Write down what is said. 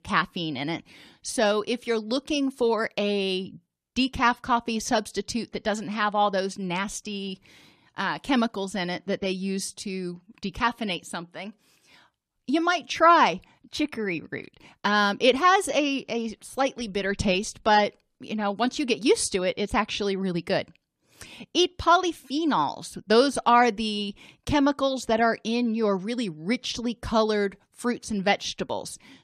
caffeine in it. So if you're looking for a Decaf coffee substitute that doesn't have all those nasty uh, chemicals in it that they use to decaffeinate something. You might try chicory root. Um, It has a, a slightly bitter taste, but you know, once you get used to it, it's actually really good. Eat polyphenols. Those are the chemicals that are in your really richly colored fruits and vegetables.